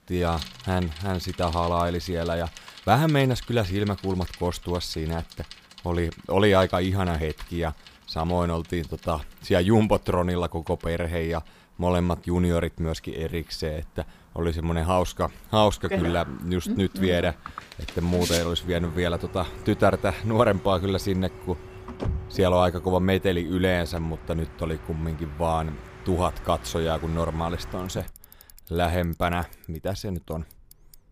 ja hän, hän sitä halaili siellä ja vähän meinas kyllä silmäkulmat kostua siinä, että oli, oli, aika ihana hetki ja samoin oltiin tota, siellä Jumbotronilla koko perhe ja molemmat juniorit myöskin erikseen, että oli semmoinen hauska, hauska kyllä just nyt viedä, että muuta ei olisi vienyt vielä tota tytärtä nuorempaa kyllä sinne, kun siellä on aika kova meteli yleensä, mutta nyt oli kumminkin vaan tuhat katsojaa, kun normaalista on se lähempänä, mitä se nyt on,